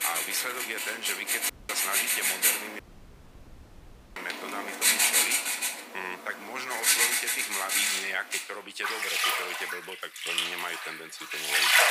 A výsledok je ten, že vy keď sa snažíte modernými metodami tomu čeliť, Mm. Tak možno oslovíte tých mladých nejak, keď to robíte dobre, keď to robíte blbo, tak oni nemajú tendenciu tomu veriť.